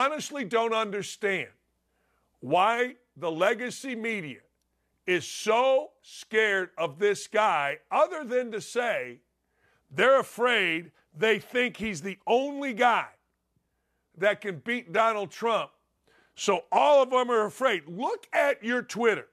don't understand why the legacy media is so scared of this guy, other than to say they're afraid they think he's the only guy. That can beat Donald Trump. So all of them are afraid. Look at your Twitter.